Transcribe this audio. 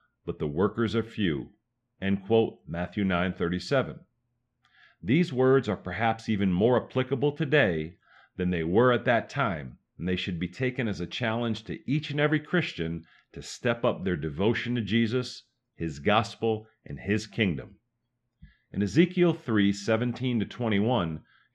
but the workers are few." Quote, Matthew nine thirty seven. These words are perhaps even more applicable today than they were at that time, and they should be taken as a challenge to each and every Christian to step up their devotion to Jesus, His gospel, and His kingdom. In Ezekiel three seventeen to twenty one.